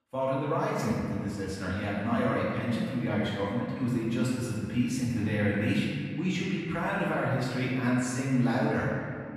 fought in the rising, said this listener. He had an IRA pension from the Irish government. He was a justice of the peace in Kildare and Leash. We should be proud of our history and sing louder,